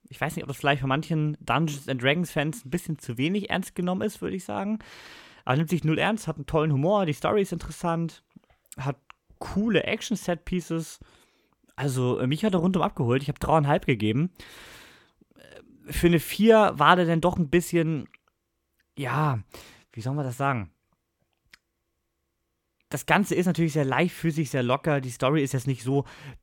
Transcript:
Ich weiß nicht, ob das vielleicht für manchen Dungeons Dragons Fans ein bisschen zu wenig ernst genommen ist, würde ich sagen. Aber nimmt sich null ernst, hat einen tollen Humor, die Story ist interessant, hat coole Action Set Pieces. Also, mich hat er rundum abgeholt, ich habe drei und gegeben. Für eine 4 war der denn doch ein bisschen. Ja, wie soll man das sagen? Das Ganze ist natürlich sehr leichtfüßig, sehr locker. Die Story ist jetzt nicht so